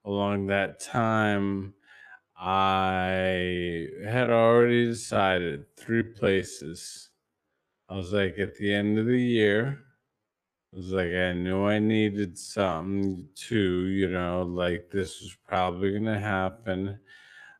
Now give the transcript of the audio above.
along that time, I had already decided three places. I was like at the end of the year, I was like, I knew I needed something to, you know, like this was probably gonna happen.